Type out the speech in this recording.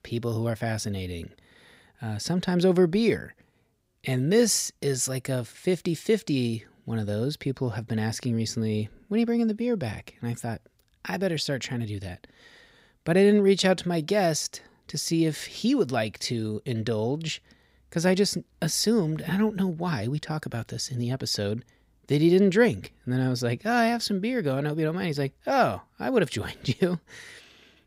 people who are fascinating, uh, sometimes over beer. And this is like a 50 50 one of those people have been asking recently, When are you bringing the beer back? And I thought, I better start trying to do that. But I didn't reach out to my guest to see if he would like to indulge because I just assumed, I don't know why we talk about this in the episode. That he didn't drink. And then I was like, Oh, I have some beer going. I hope you don't mind. He's like, Oh, I would have joined you.